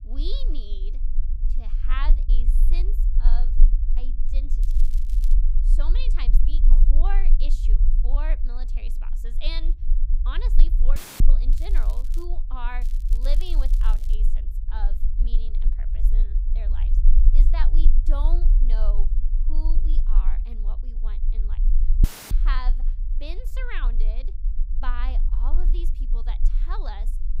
We need to have a sense of identity. So many times, the core issue for military spouses, and honestly, for people in general who are living without a sense of meaning and purpose in their lives, is that we don't know. Who we are and what we want in life. have been surrounded by all of these people that tell us